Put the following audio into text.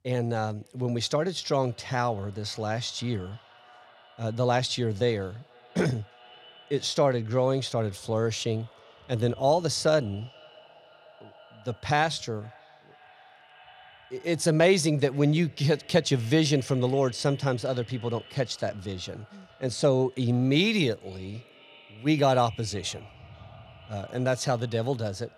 and um when we started strong tower this last year uh, the last year there It started growing, started flourishing. And then all of a sudden, the pastor. It's amazing that when you get, catch a vision from the Lord, sometimes other people don't catch that vision. Mm-hmm. And so immediately, we got opposition. Uh, and that's how the devil does it.